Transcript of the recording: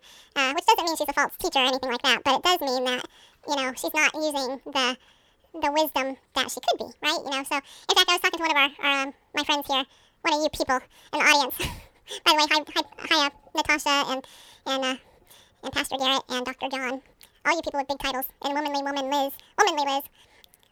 uh, which doesn't mean she's a false teacher or anything like that, but it does mean that, you know, she's not using the, the wisdom that she could be, right? You know. So, in fact, I was talking to one of our our um, my friends here, one of you people, in the audience. By the way, hi hi hi up uh, Natasha and and uh, and Pastor Garrett and Doctor John all you people with big titles and womanly woman liz womanly liz